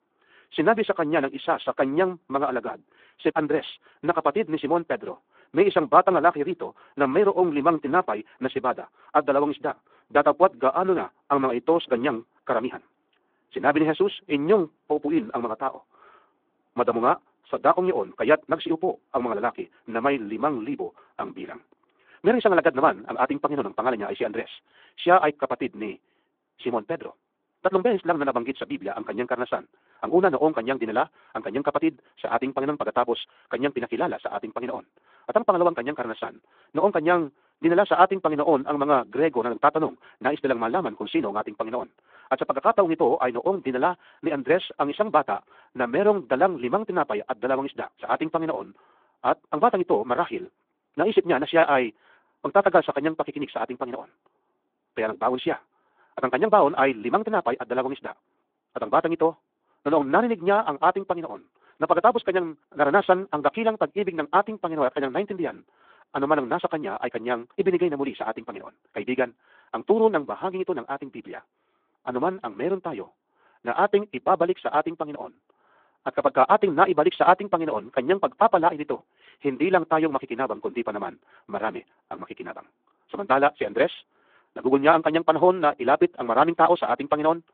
Sinabi sa kanya ng isa sa kanyang mga alagad, si Andres, na kapatid ni Simon Pedro, may isang batang alaki rito na mayroong limang tinapay na sibada at dalawang isda, datapwat gaano na ang mga itos kanyang karamihan. Sinabi ni Jesus, inyong paupuin ang mga tao. Madamo nga sa dakong iyon, kaya't nagsiupo ang mga lalaki na may limang libo ang bilang. Meron isang alagad naman ang ating Panginoon. Ang pangalan niya ay si Andres. Siya ay kapatid ni Simon Pedro. Tatlong beses lang nanabanggit sa Biblia ang kanyang karnasan. Ang una noong kanyang dinala ang kanyang kapatid sa ating Panginoon pagkatapos kanyang pinakilala sa ating Panginoon. At ang pangalawang kanyang karanasan, noong kanyang dinala sa ating Panginoon ang mga Grego na nagtatanong na is nalang malaman kung sino ang ating Panginoon. At sa pagkakataong ito ay noong dinala ni Andres ang isang bata na merong dalang limang tinapay at dalawang isda sa ating Panginoon at ang batang ito marahil naisip niya na siya ay magtatagal sa kanyang pakikinig sa ating Panginoon kaya nagbaon siya. At ang kanyang baon ay limang tinapay at dalawang isda. At ang batang ito, na noong narinig niya ang ating Panginoon, na pagkatapos kanyang naranasan ang dakilang pag-ibig ng ating Panginoon at kanyang naintindihan, ano man ang nasa kanya ay kanyang ibinigay na muli sa ating Panginoon. Kaibigan, ang turo ng bahaging ito ng ating Biblia, anuman ang meron tayo na ating ibabalik sa ating Panginoon. At kapag ka ating naibalik sa ating Panginoon, kanyang pagpapalain ito, hindi lang tayong makikinabang kundi pa naman marami ang makikinabang. Samantala, si Andres, nagugol niya ang kanyang panahon na ilapit ang maraming tao sa ating Panginoon.